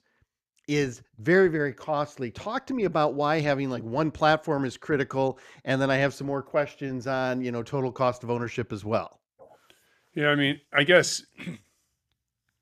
is very very costly talk to me about why having like one platform is critical and then i have some more questions on you know total cost of ownership as well yeah i mean i guess